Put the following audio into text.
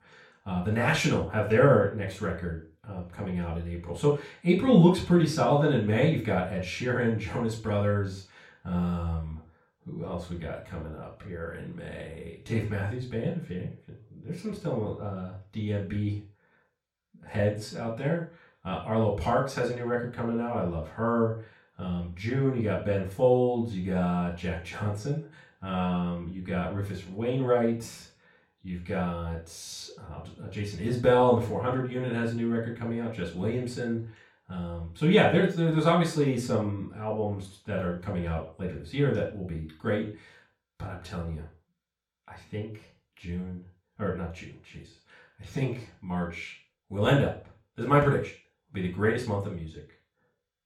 uh, the National have their next record uh, coming out in April, so April looks pretty solid. Then in May, you've got Ed Sheeran, Jonas Brothers. Um, who else we got coming up here in May? Dave Matthews Band. If you', if you there's some still uh, DMB heads out there. Uh, Arlo Parks has a new record coming out. I love her. Um, June, you got Ben Folds. You got Jack Johnson. Um, you got Rufus Wainwright. You've got uh, Jason Isbell and the 400 Unit has a new record coming out. Jess Williamson. Um, So yeah, there's there's obviously some albums that are coming out later this year that will be great. But I'm telling you, I think June or not June, Jesus, I think March will end up. This is my prediction. Will be the greatest month of music